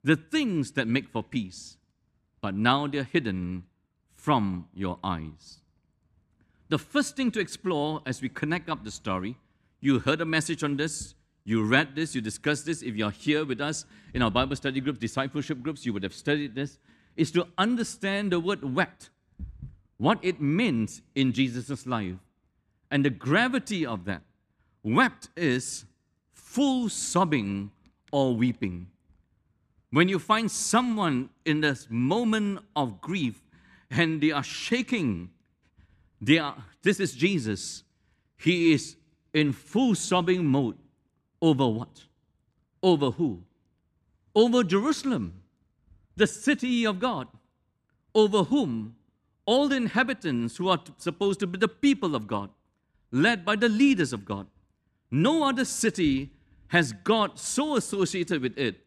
the things that make for peace, but now they are hidden from your eyes. The first thing to explore as we connect up the story you heard a message on this, you read this, you discussed this. If you are here with us in our Bible study groups, discipleship groups, you would have studied this. Is to understand the word wept, what it means in Jesus' life, and the gravity of that. Wept is full sobbing or weeping. When you find someone in this moment of grief and they are shaking, they are, this is Jesus. He is in full sobbing mode over what? Over who? Over Jerusalem. The city of God, over whom all the inhabitants who are t- supposed to be the people of God, led by the leaders of God. No other city has God so associated with it